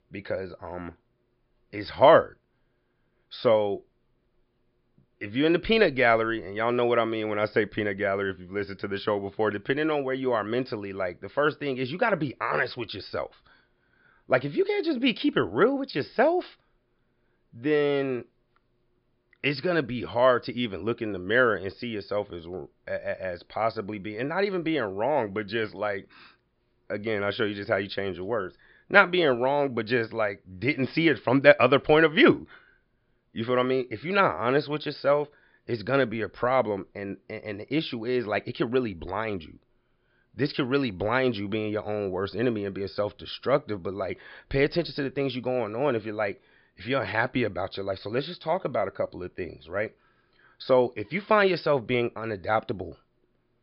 because um, it's hard. So if you're in the peanut gallery and y'all know what i mean when i say peanut gallery if you've listened to the show before depending on where you are mentally like the first thing is you got to be honest with yourself like if you can't just be keeping real with yourself then it's gonna be hard to even look in the mirror and see yourself as as possibly be and not even being wrong but just like again i'll show you just how you change the words not being wrong but just like didn't see it from that other point of view you feel what I mean? If you're not honest with yourself, it's going to be a problem. And and the issue is, like, it can really blind you. This can really blind you being your own worst enemy and being self-destructive. But, like, pay attention to the things you're going on if you're, like, if you're unhappy about your life. So let's just talk about a couple of things, right? So if you find yourself being unadaptable,